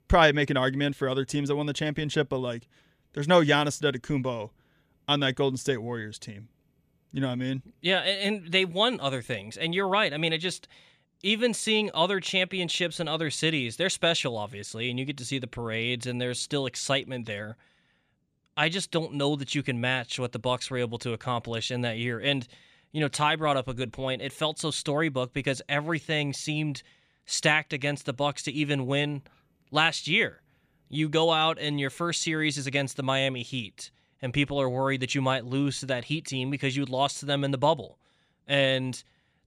probably make an argument for other teams that won the championship, but like there's no Giannis Dakoumbo on that Golden State Warriors team. You know what I mean? Yeah, and they won other things. And you're right. I mean, it just even seeing other championships in other cities, they're special obviously, and you get to see the parades and there's still excitement there. I just don't know that you can match what the Bucks were able to accomplish in that year. And you know, Ty brought up a good point. It felt so storybook because everything seemed stacked against the Bucks to even win last year. You go out and your first series is against the Miami Heat. And people are worried that you might lose to that Heat team because you'd lost to them in the bubble. And